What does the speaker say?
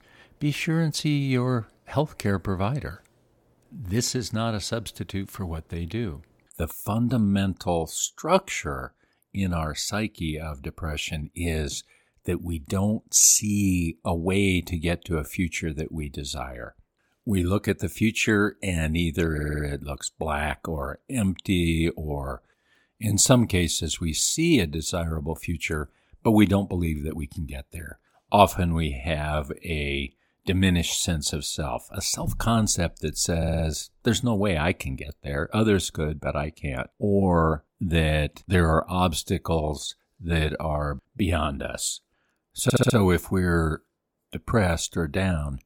be sure and see your healthcare provider. This is not a substitute for what they do. The fundamental structure in our psyche of depression is that we don't see a way to get to a future that we desire. We look at the future and either it looks black or empty, or in some cases, we see a desirable future, but we don't believe that we can get there. Often we have a Diminished sense of self, a self concept that says there's no way I can get there. Others could, but I can't. Or that there are obstacles that are beyond us. So if we're depressed or down